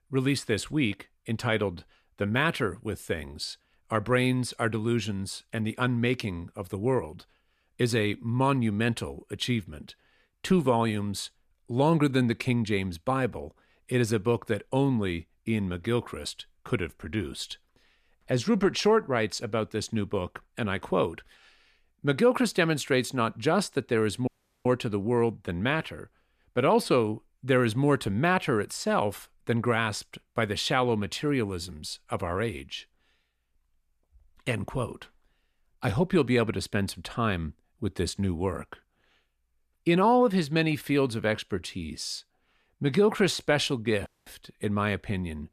Released this week, entitled The Matter with Things Our Brains, Our Delusions, and the Unmaking of the World, is a monumental achievement. Two volumes, longer than the King James Bible, it is a book that only Ian McGilchrist could have produced. As Rupert Short writes about this new book, and I quote McGilchrist demonstrates not just that there is more to the world than matter, but also there is more to matter itself. Than grasped by the shallow materialisms of our age. End quote. I hope you'll be able to spend some time with this new work. In all of his many fields of expertise, McGilchrist's special gift, in my opinion,